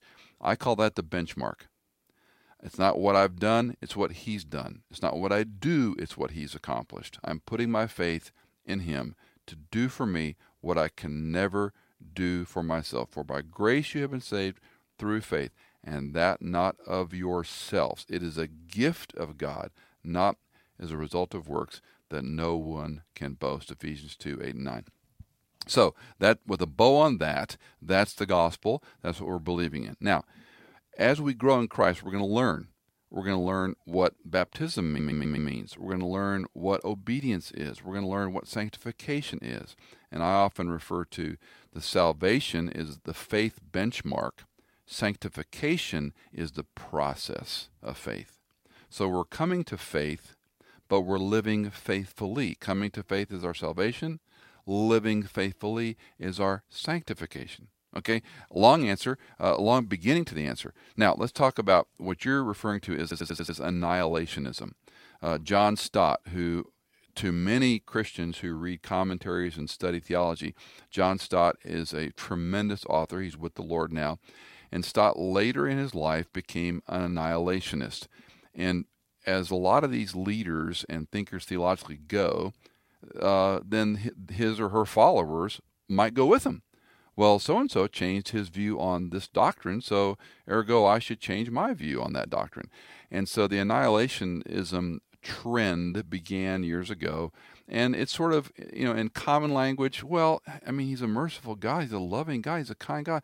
I call that the benchmark. It's not what I've done, it's what he's done. It's not what I do, it's what he's accomplished. I'm putting my faith in him to do for me what I can never do for myself. For by grace you have been saved through faith and that not of yourselves it is a gift of god not as a result of works that no one can boast ephesians 2 8 and 9 so that with a bow on that that's the gospel that's what we're believing in now as we grow in christ we're going to learn we're going to learn what baptism means we're going to learn what obedience is we're going to learn what sanctification is and i often refer to the salvation is the faith benchmark Sanctification is the process of faith, so we're coming to faith, but we're living faithfully. Coming to faith is our salvation. Living faithfully is our sanctification okay long answer uh, long beginning to the answer now let's talk about what you're referring to as annihilationism uh, John Stott, who to many Christians who read commentaries and study theology, John Stott is a tremendous author. he's with the Lord now. And Stott later in his life became an annihilationist. And as a lot of these leaders and thinkers theologically go, uh, then his or her followers might go with him. Well, so and so changed his view on this doctrine, so ergo, I should change my view on that doctrine. And so the annihilationism trend began years ago and it's sort of you know in common language well i mean he's a merciful god he's a loving god he's a kind god